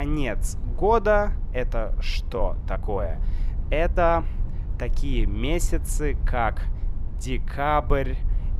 года это что такое? Это такие месяцы, как декабрь